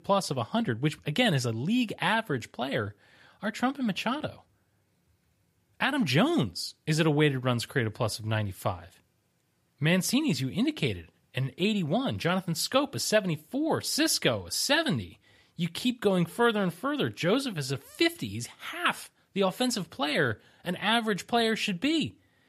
plus of hundred, which again is a league average player, are Trump and Machado. Adam Jones is at a weighted runs created plus of ninety five. Mancini's, you indicated, an eighty one. Jonathan Scope is seventy four. Cisco is seventy. You keep going further and further. Joseph is a fifty. He's half the offensive player an average player should be.